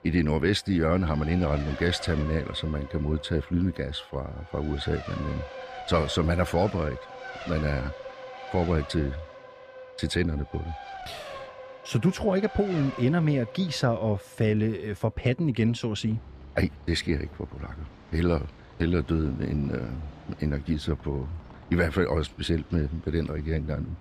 i det nordvestlige hjørne har man indrettet nogle gasterminaler, som man kan modtage flydende gas fra, fra USA, blandt andet. Så, så man er forberedt. Man er forberedt til, til tænderne på det. Så du tror ikke, at Polen ender med at give sig og falde for patten igen, så at sige? Nej, det sker ikke for polakker. heller døden, end, øh, end at give sig på... I hvert fald også specielt med, med den regering, der er nu.